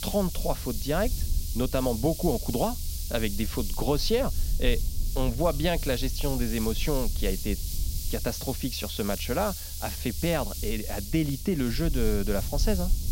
33 fautes directes, notamment beaucoup en coup droit avec des fautes grossières et on voit bien que la gestion des émotions qui a été catastrophique sur ce match-là a fait perdre et a délité le jeu de, de la Française